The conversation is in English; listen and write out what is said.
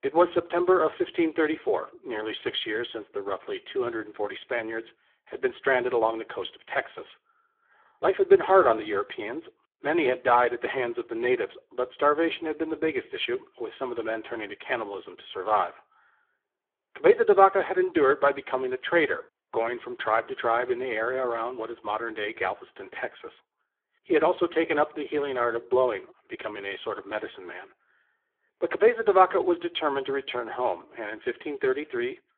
It was September of 1534, nearly six years since the roughly 240 Spaniards had been stranded along the coast of Texas. Life had been hard on the Europeans. Many had died at the hands of the natives, but starvation had been the biggest issue, with some of the men turning to cannibalism to survive. Cabeza de Vaca had endured by becoming a trader, going from tribe to tribe in the area around what is modern day Galveston, Texas. He had also taken up the healing art of blowing, becoming a sort of medicine man. But Cabeza de Vaca was determined to return home, and in